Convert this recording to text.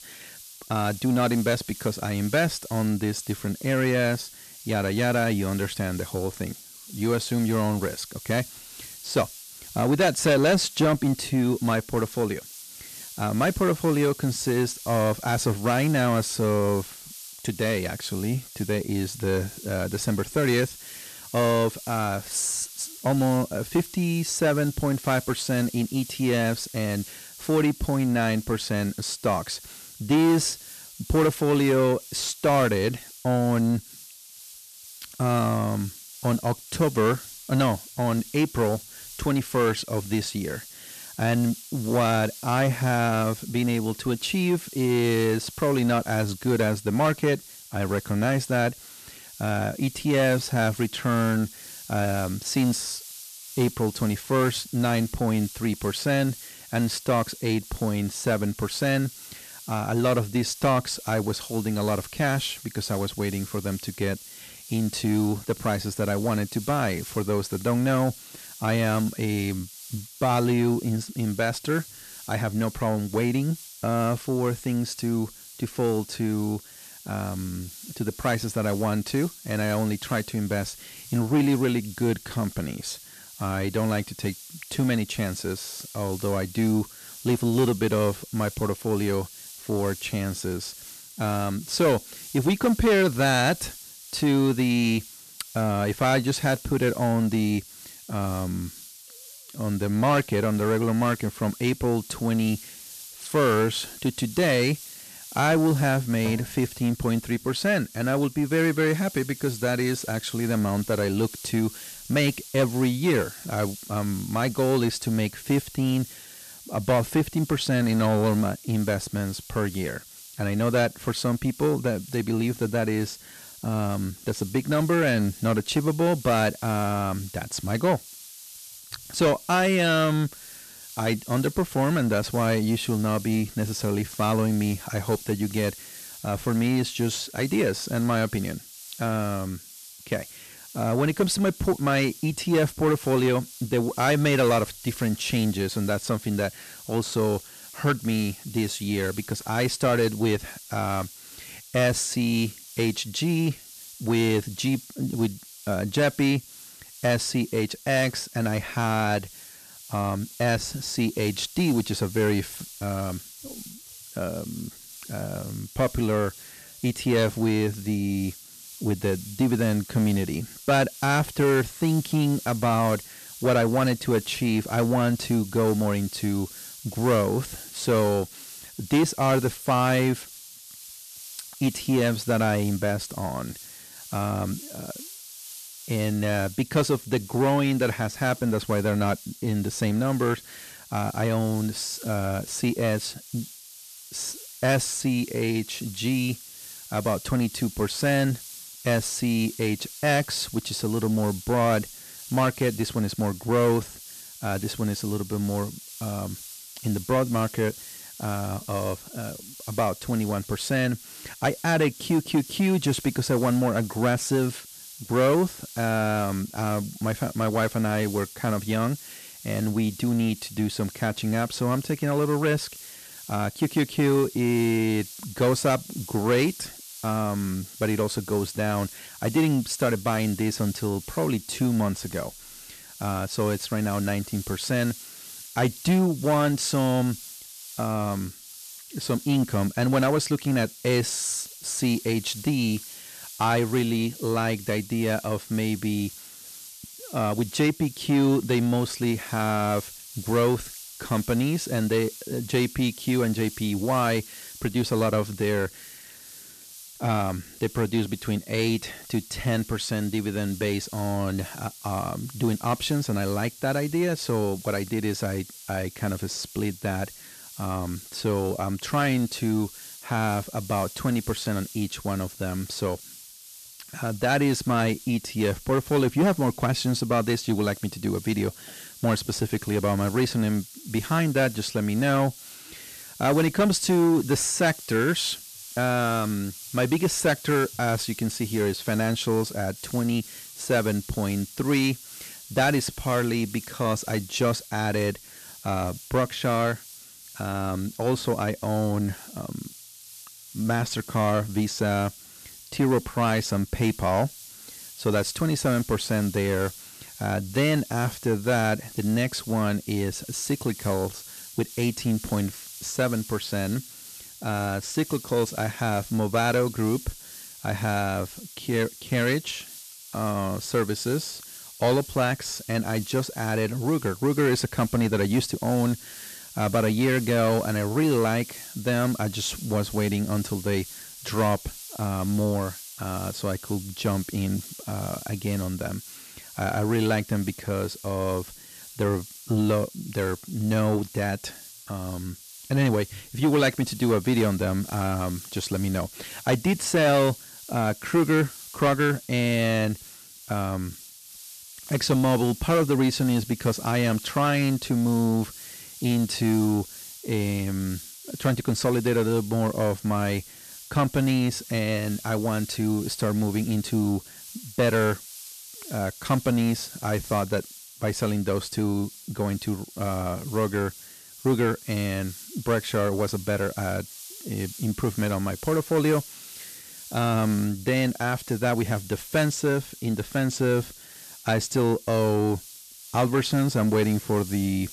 Uh, do not invest because i invest on these different areas yada yada you understand the whole thing you assume your own risk okay so uh, with that said let's jump into my portfolio uh, my portfolio consists of as of right now as of today actually today is the uh, december 30th of uh, s- almost 57.5% in etfs and 40.9% stocks this portfolio started on, um, on october, no, on april 21st of this year. and what i have been able to achieve is probably not as good as the market. i recognize that. Uh, etfs have returned um, since april 21st, 9.3%, and stocks, 8.7%. Uh, a lot of these stocks, I was holding a lot of cash because I was waiting for them to get into the prices that I wanted to buy. For those that don't know, I am a value in- investor. I have no problem waiting uh, for things to, to fall to um, to the prices that I want to and I only try to invest in really, really good companies. I don't like to take too many chances, although I do leave a little bit of my portfolio. For chances um, so if we compare that to the uh, if i just had put it on the um, on the market on the regular market from april 21st to today i will have made 15.3% and i will be very very happy because that is actually the amount that i look to make every year I, um, my goal is to make 15 above fifteen percent in all of my investments per year, and I know that for some people that they believe that that is um, that's a big number and not achievable, but um, that's my goal. So I am um, I underperform, and that's why you should not be necessarily following me. I hope that you get uh, for me. It's just ideas and my opinion. Um, okay. Uh, when it comes to my my ETF portfolio, they, I made a lot of different changes, and that's something that also hurt me this year because I started with uh, SCHG, with G, with uh, Jeppy, SCHX, and I had um, SCHD, which is a very f- um, um, um, popular ETF with the. With the dividend community. But after thinking about what I wanted to achieve, I want to go more into growth. So these are the five ETFs that I invest on. Um, uh, and uh, because of the growing that has happened, that's why they're not in the same numbers. Uh, I own uh, CS, SCHG about 22%. SCHX, which is a little more broad market. This one is more growth. Uh, this one is a little bit more um, in the broad market uh, of uh, about twenty-one percent. I added QQQ just because I want more aggressive growth. Um, uh, my fa- my wife and I were kind of young, and we do need to do some catching up. So I'm taking a little risk. Uh, QQQ, it goes up great. Um, but it also goes down i didn't start buying this until probably two months ago uh, so it's right now 19% i do want some um, some income and when i was looking at schd i really liked the idea of maybe uh, with jpq they mostly have growth companies and they uh, jpq and jpy produce a lot of their um, they produce between 8 to 10 percent dividend based on uh, um, doing options and i like that idea so what i did is i, I kind of split that um, so i'm trying to have about 20 percent on each one of them so uh, that is my etf portfolio if you have more questions about this you would like me to do a video more specifically about my reasoning behind that just let me know uh, when it comes to the sectors um, my biggest sector, as you can see here, is financials at 27.3. That is partly because I just added uh, Berkshire. Um, also, I own um, MasterCard, Visa, Tiro Price, and PayPal. So that's 27% there. Uh, then after that, the next one is cyclicals with 18.7%. Uh, Cyclicals. I have Movado Group. I have Car- Carriage uh, Services, Oloplex, and I just added Ruger. Ruger is a company that I used to own uh, about a year ago, and I really like them. I just was waiting until they drop uh, more, uh, so I could jump in uh, again on them. I-, I really like them because of their low, their no debt. Um, and anyway, if you would like me to do a video on them, um, just let me know. I did sell uh, Kruger Kroger and um, ExxonMobil. Part of the reason is because I am trying to move into um, trying to consolidate a little more of my companies and I want to start moving into better uh, companies. I thought that by selling those two, going to uh, Roger. Ruger and Brexar was a better uh, improvement on my portfolio. Um, then after that we have defensive in defensive. I still owe Alversons. I'm waiting for the.